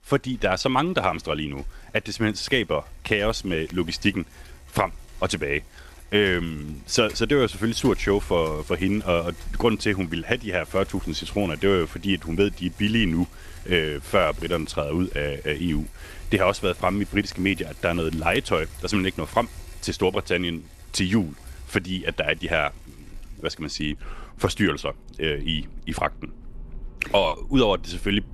fordi der er så mange, der hamstrer lige nu, at det simpelthen skaber kaos med logistikken frem og tilbage. Øhm, så, så, det var jo selvfølgelig surt show for, for hende, og, og, grunden til, at hun ville have de her 40.000 citroner, det var jo fordi, at hun ved, at de er billige nu, øh, før britterne træder ud af, af, EU. Det har også været fremme i britiske medier, at der er noget legetøj, der simpelthen ikke når frem til Storbritannien til jul, fordi at der er de her, øh, hvad skal man sige, forstyrrelser øh, i, i fragten. Og udover det selvfølgelig